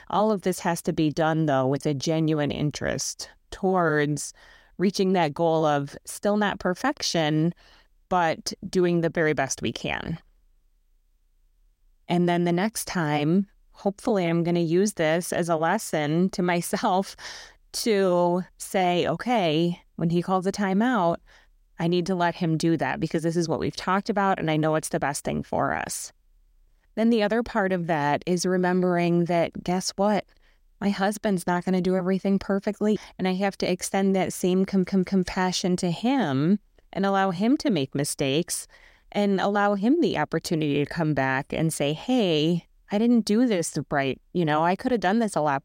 All of this has to be done, though, with a genuine interest towards reaching that goal of still not perfection, but doing the very best we can. And then the next time, hopefully, I'm going to use this as a lesson to myself to say, okay, when he calls a timeout, I need to let him do that because this is what we've talked about, and I know it's the best thing for us. Then the other part of that is remembering that guess what? My husband's not going to do everything perfectly. And I have to extend that same compassion to him and allow him to make mistakes and allow him the opportunity to come back and say, hey, I didn't do this right. You know, I could have done this a